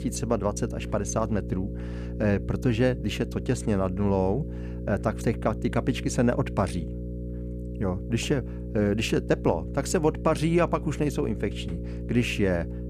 třeba 20 až 50 metrů, protože když je to těsně nad nulou, tak v ka- ty kapičky se neodpaří. Jo, když, je, když je teplo, tak se odpaří a pak už nejsou infekční. Když je